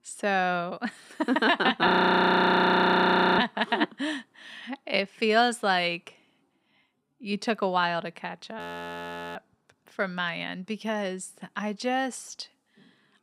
So it feels like you took a while to catch up from my end because I just